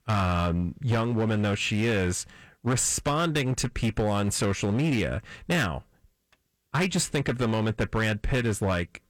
Um, young woman though she is, responding to people on social media now i just think of the moment that brad pitt is like,